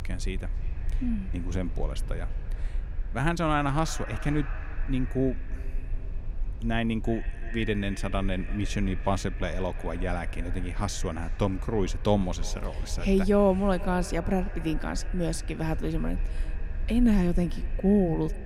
siitä. Mm. Niinku sen puolesta. Ja vähän se on aina hassu. Ehkä nyt niinku näin viidennen sadannen Mission Impossible-elokuvan jälkeen jotenkin hassua nähdä Tom Cruise tommosessa roolissa. Hei että, joo, mulla kans ja Brad Pittin kanssa myöskin vähän tuli että en jotenkin kuullut